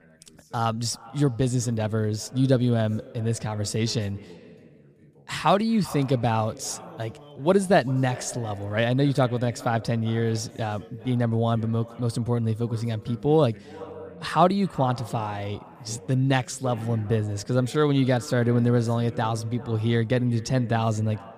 um, just your business endeavors, UWM in this conversation how do you think about like what is that next level right i know you talk about the next five ten years uh, being number one but mo- most importantly focusing on people like how do you quantify just the next level in business because i'm sure when you got started when there was only a thousand people here getting to ten thousand like